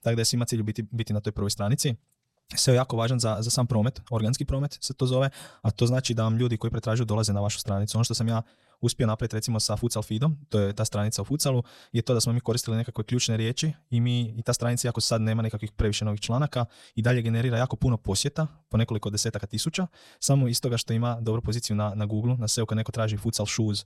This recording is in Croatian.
tako da je svima cilju biti, biti na toj prvoj stranici. SEO je jako važan za, za, sam promet, organski promet se to zove, a to znači da vam ljudi koji pretražuju dolaze na vašu stranicu. Ono što sam ja uspio napraviti recimo sa Futsal feedom, to je ta stranica u Futsalu, je to da smo mi koristili nekakve ključne riječi i mi i ta stranica, ako sad nema nekakvih previše novih članaka, i dalje generira jako puno posjeta po nekoliko desetaka tisuća, samo iz toga što ima dobru poziciju na, na Google, na SEO kad neko traži futsal shoes